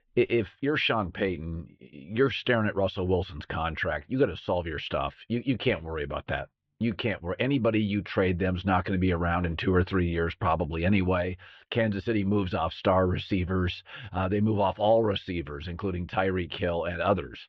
If you're Sean Payton, you're staring at Russell Wilson's contract. You got to solve your stuff. You you can't worry about that. You can't worry anybody. You trade them's not going to be around in two or three years, probably anyway. Kansas City moves off star receivers. Uh, they move off all receivers, including Tyree Kill and others.